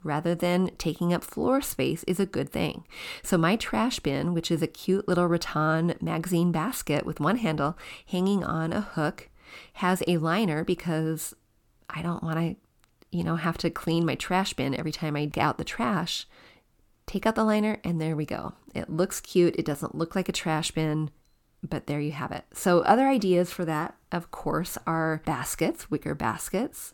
rather than taking up floor space is a good thing. So, my trash bin, which is a cute little rattan magazine basket with one handle hanging on a hook, has a liner because I don't want to, you know, have to clean my trash bin every time I get out the trash take out the liner and there we go it looks cute it doesn't look like a trash bin but there you have it so other ideas for that of course are baskets wicker baskets